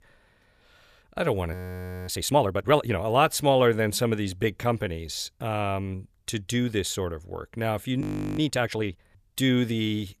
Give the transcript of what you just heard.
I don't want to say smaller, but, real, you know, a lot smaller than some of these big companies um, to do this sort of work. Now, if you need to actually do the,